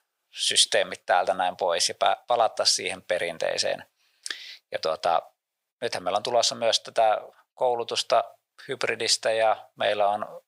systeemit täältä näin pois ja palata siihen perinteiseen. Ja tuota, nythän meillä on tulossa myös tätä koulutusta hybridistä ja meillä on